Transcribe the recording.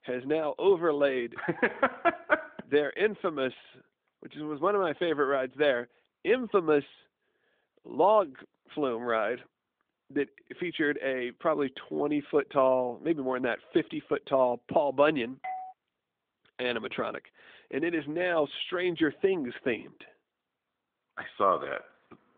has now overlaid their infamous, which was one of my favorite rides there, infamous log flume ride that featured a probably 20 foot tall, maybe more than that 50 foot tall Paul Bunyan animatronic. And it is now stranger things themed. I saw that.